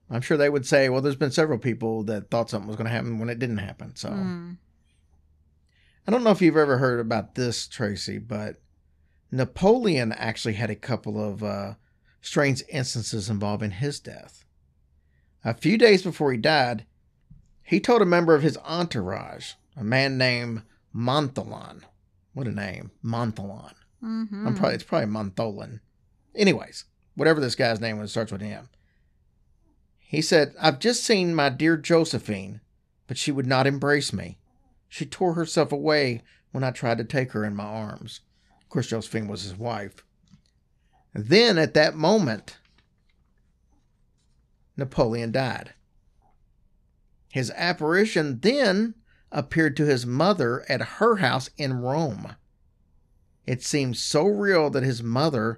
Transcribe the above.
I'm sure they would say, well, there's been several people that thought something was going to happen when it didn't happen. So mm-hmm. I don't know if you've ever heard about this, Tracy, but Napoleon actually had a couple of. uh Strange instances involving his death. A few days before he died, he told a member of his entourage, a man named Montholon. What a name, Montholon! Mm-hmm. I'm probably it's probably Montholon. Anyways, whatever this guy's name was, it starts with M. He said, "I've just seen my dear Josephine, but she would not embrace me. She tore herself away when I tried to take her in my arms." Of course, Josephine was his wife. Then at that moment, Napoleon died. His apparition then appeared to his mother at her house in Rome. It seemed so real that his mother